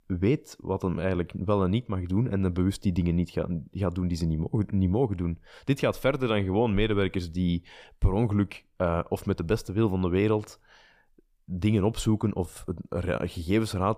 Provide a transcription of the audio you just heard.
Weet wat hem eigenlijk wel en niet mag doen en dan bewust die dingen niet gaat, gaat doen die ze niet mogen, niet mogen doen. Dit gaat verder dan gewoon medewerkers die per ongeluk uh, of met de beste wil van de wereld dingen opzoeken of een, een, een gegevens